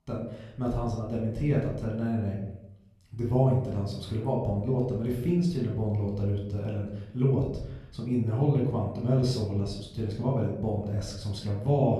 men att han såna dementerat att nej, nej, nej. Det var inte den som skulle vara bondlåten. men det finns tydligen en låtar ute, eller en låt som innehåller Quantum eller Sola, som tydligen ska vara väldigt bond som ska vara,